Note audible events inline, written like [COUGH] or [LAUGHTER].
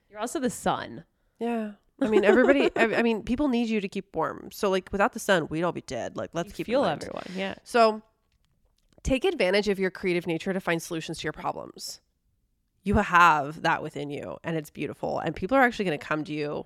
You're also the sun. Yeah. [LAUGHS] I mean, everybody. I mean, people need you to keep warm. So, like, without the sun, we'd all be dead. Like, let's you keep fuel everyone. Yeah. So, take advantage of your creative nature to find solutions to your problems. You have that within you, and it's beautiful. And people are actually going to come to you